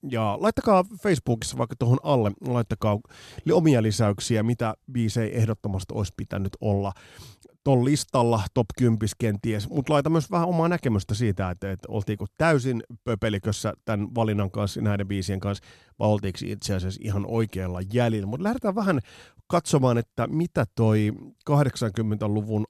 ja laittakaa Facebookissa vaikka tuohon alle, laittakaa omia lisäyksiä, mitä ei ehdottomasti olisi pitänyt olla. Tuon listalla, top 10 kenties, mutta laitan myös vähän omaa näkemystä siitä, että, että oltiiko täysin pöpelikössä tämän valinnan kanssa, näiden biisien kanssa, vai oltiinko itse asiassa ihan oikealla jäljellä. Mutta lähdetään vähän katsomaan, että mitä toi 80-luvun